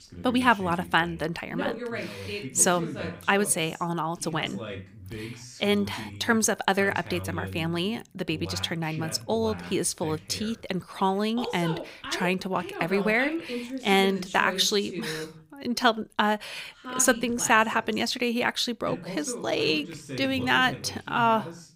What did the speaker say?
But we have a lot of fun the entire month. So I would say all in all it's a win. And terms of other updates on our family, the baby just turned nine months old. He is full of teeth and crawling and trying to walk everywhere. And that actually Until uh, something sad happened yesterday he actually broke his leg doing that uh oh,